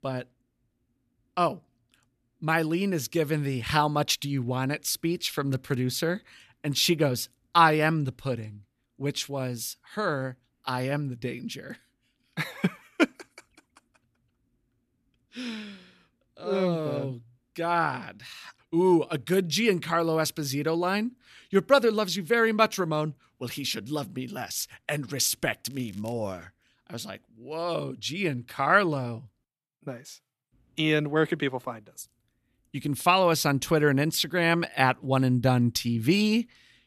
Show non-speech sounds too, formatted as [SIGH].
but oh, Mylene is given the how much do you want it speech from the producer, and she goes, I am the pudding, which was her, I am the danger. [LAUGHS] oh, God. Ooh, a good Giancarlo Esposito line. Your brother loves you very much, Ramon. Well, he should love me less and respect me more. I was like, whoa, Giancarlo. Nice. Ian, where can people find us? You can follow us on Twitter and Instagram at OneAndDoneTV.